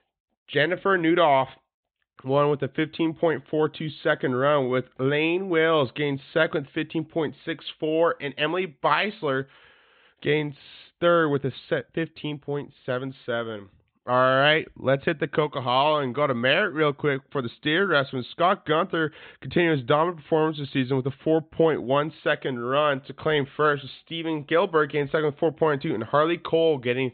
Jennifer Nudoff won with a 15.42 second run, with Lane Wills gained second with 15.64, and Emily Beisler gained third with a set 15.77. All right, let's hit the Coca-Cola and go to Merritt real quick for the steer dress. Scott Gunther continues dominant performance this season with a 4.1 second run to claim first with Steven Gilbert getting second with 4.2 and Harley Cole getting